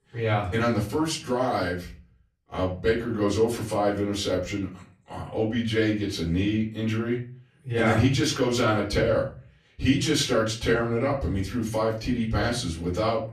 Yeah. And on the first drive, uh, Baker goes zero for five interception obj gets a knee injury and yeah and he just goes on a tear. he just starts tearing it up I mean through five TD passes without